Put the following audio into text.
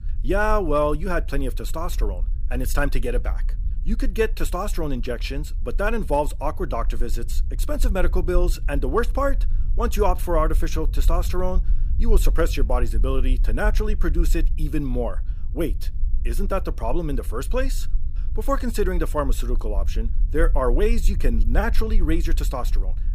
Yeah, well, you had plenty of testosterone, and it's time to get it back. You could get testosterone injections, but that involves awkward doctor visits, expensive medical bills, and the worst part? Once you opt for artificial testosterone, you will suppress your body's ability to naturally produce it even more. Wait, isn't that the problem in the first place? Before considering the pharmaceutical option, there are ways you can naturally raise your testosterone.